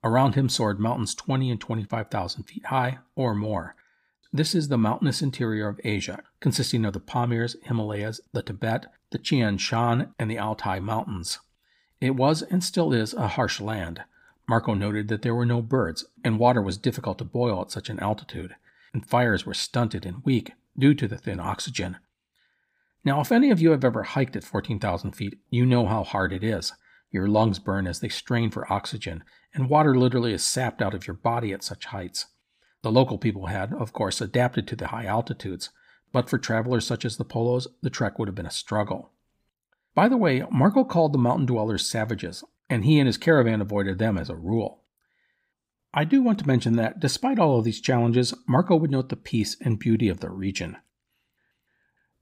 Around him soared mountains twenty and twenty five thousand feet high, or more. This is the mountainous interior of Asia, consisting of the Pamirs, Himalayas, the Tibet, the Qian Shan, and the Altai Mountains. It was, and still is, a harsh land. Marco noted that there were no birds, and water was difficult to boil at such an altitude, and fires were stunted and weak due to the thin oxygen. Now, if any of you have ever hiked at fourteen thousand feet, you know how hard it is. Your lungs burn as they strain for oxygen and water literally is sapped out of your body at such heights. The local people had, of course, adapted to the high altitudes, but for travelers such as the Polos, the trek would have been a struggle. By the way, Marco called the mountain dwellers savages, and he and his caravan avoided them as a rule. I do want to mention that, despite all of these challenges, Marco would note the peace and beauty of the region.